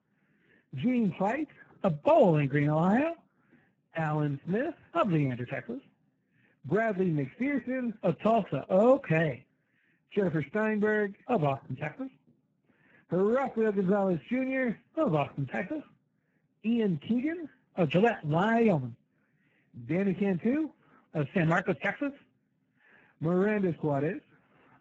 Gene fight a bowl in Green, Ohio. Alan Smith of Leander, Texas. Bradley McPherson of Tulsa. Okay. Jennifer Steinberg of Austin, Texas. Rock Leo Gonzalez Jr. Of Austin, Texas. Ian Keegan. Of Gillette, Wyoming. Danny Cantu. Of San Marcos, Texas. Miranda Suarez.